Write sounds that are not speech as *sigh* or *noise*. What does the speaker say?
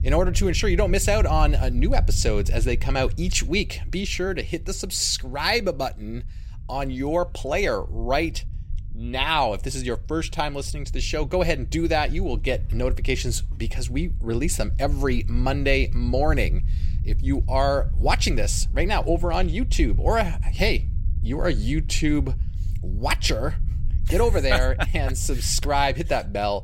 In order to ensure you don't miss out on uh, new episodes as they come out each week, be sure to hit the subscribe button on your player right. Now, if this is your first time listening to the show, go ahead and do that. You will get notifications because we release them every Monday morning. If you are watching this right now over on YouTube, or hey, you're a YouTube watcher, get over there *laughs* and subscribe, hit that bell